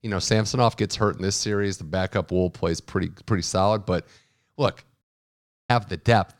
You know, Samsonov gets hurt in this series. The backup will plays pretty pretty solid, but look, have the depth